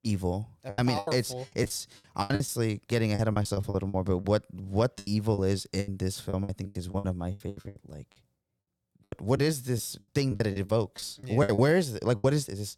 evil, and I mean powerful. it's it's honestly getting ahead of myself a little more, but what what the evil is in this film, I think is one of my favorite like what what is this thing that it evokes yeah. where where is it like what is is this